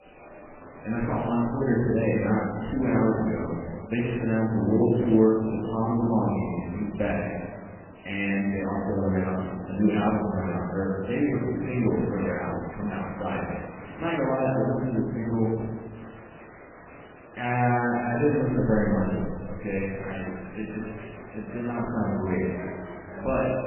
And I saw on Twitter today, not two hours ago, they just announced a world tour with Tom DeLonge again. He's back, and they also announced a new album coming out, or maybe it was a single for their album coming out Friday. I'm not gonna lie i listened to the single uh, i didn't listen to very much of it okay i it, it's, it did not sound great but